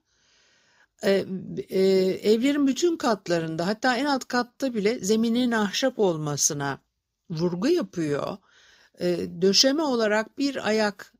Evlerin bütün katlarında hatta en alt katta bile zeminin ahşap olmasına vurgu yapıyor. Döşeme olarak bir ayak